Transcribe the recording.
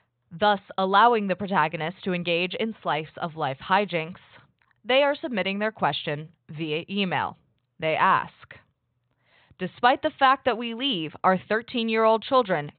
thus allowing the protagonist to engage in slice of life hijinks they are submitting their question via email they ask despite the fact that we leave our 13-year-old children